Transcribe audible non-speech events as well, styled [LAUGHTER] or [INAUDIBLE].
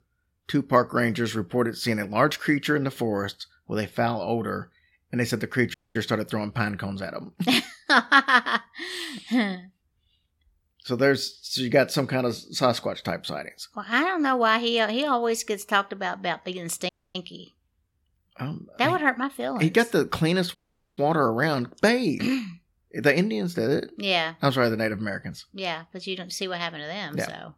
two park rangers reported seeing a large creature in the forest with a foul odor and they said the creature started throwing pine cones at them. [LAUGHS] [LAUGHS] so there's so you got some kind of Sasquatch type sightings. Well I don't know why he he always gets talked about, about being stinky. Um, that would hurt my feelings. He got the cleanest water around. Babe. [CLEARS THROAT] the Indians did it. Yeah. I'm sorry, the Native Americans. Yeah, because you don't see what happened to them, yeah.